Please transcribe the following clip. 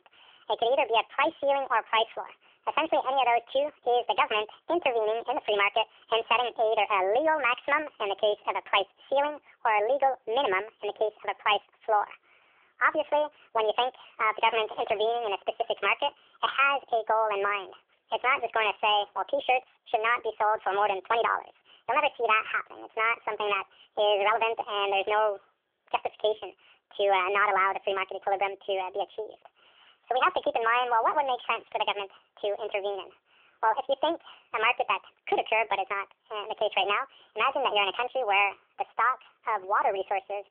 It could either be a price ceiling or a price floor. Essentially, any of those two is the government intervening in the free market. And setting either a legal maximum in the case of a price ceiling or a legal minimum in the case of a price floor. Obviously, when you think of the government intervening in a specific market, it has a goal in mind. It's not just going to say, well, t shirts should not be sold for more than $20. You'll never see that happening. It's not something that. Is irrelevant and there's no justification to uh, not allow the free market equilibrium to uh, be achieved. So we have to keep in mind well, what would make sense for the government to intervene in? Well, if you think a market that could occur but is not the case right now, imagine that you're in a country where the stock of water resources.